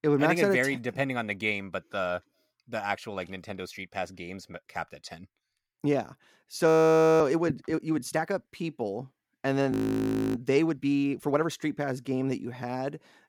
It would. I max think out it at varied 10. depending on the game, but the the actual like Nintendo Street Pass games ma- capped at ten. Yeah, so it would it, you would stack up people, and then they would be for whatever Street Pass game that you had.